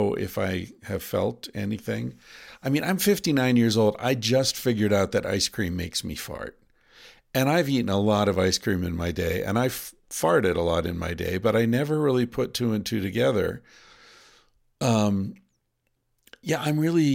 if I have felt anything. I mean I'm 59 years old I just figured out that ice cream makes me fart. And I've eaten a lot of ice cream in my day and I've farted a lot in my day but I never really put two and two together. Um yeah I'm really